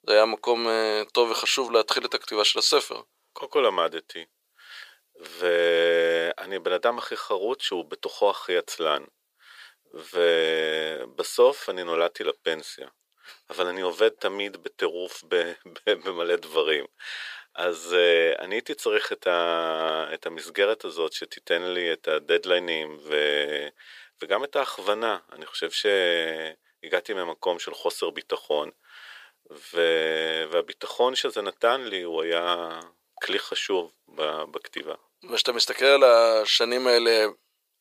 זה היה מקום אה, טוב וחשוב להתחיל את הכתיבה של הספר. קודם כל למדתי ואני בן אדם הכי חרוץ שהוא בתוכו הכי עצלן. ובסוף אני נולדתי לפנסיה. אבל אני עובד תמיד בטירוף ب- ب- במלא דברים. אז uh, אני הייתי צריך את, ה- את המסגרת הזאת שתיתן לי את הדדליינים ו- וגם את ההכוונה. אני חושב שהגעתי ממקום של חוסר ביטחון, ו- והביטחון שזה נתן לי הוא היה כלי חשוב ב- בכתיבה. וכשאתה מסתכל על השנים האלה,